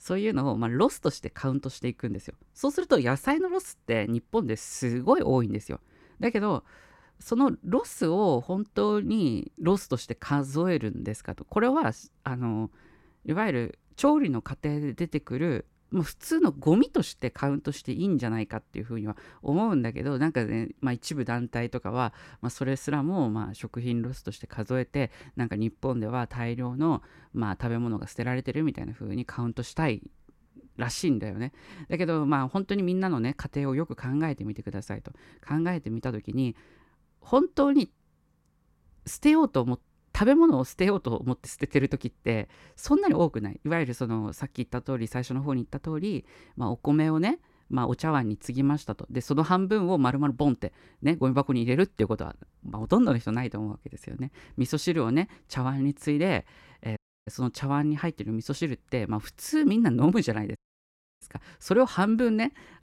そういうのを、まあ、ロスとしてカウントしていくんですよ。だけどそのロスを本当にロスとして数えるんですかとこれはあのいわゆる調理の過程で出てくるもう普通のゴミとしてカウントしていいんじゃないかっていうふうには思うんだけどなんかね、まあ、一部団体とかは、まあ、それすらもまあ食品ロスとして数えてなんか日本では大量のまあ食べ物が捨てられてるみたいなふうにカウントしたいらしいんだよね。だけどまあ本当にみんなのね家庭をよく考えてみてくださいと考えてみた時に本当に捨てようと思って。食べ物を捨捨ててててようと思っいいわゆるそのさっき言った通り最初の方に言った通おり、まあ、お米をね、まあ、お茶碗に継ぎましたとでその半分を丸々ボンってねゴミ箱に入れるっていうことは、まあ、ほとんどの人ないと思うわけですよね味噌汁をね茶碗に継いで、えー、その茶碗に入っている味噌汁って、まあ、普通みんな飲むじゃないですかそれを半分ね